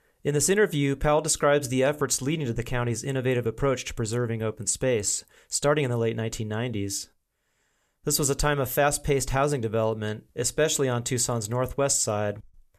In this interview, Powell describes the efforts leading to the county's innovative approach to preserving open space, starting in the late 1990s. This was a time of fast paced housing development, especially on Tucson's northwest side.